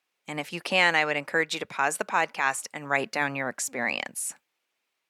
And if you can, I would encourage you to pause the podcast and write down your experience.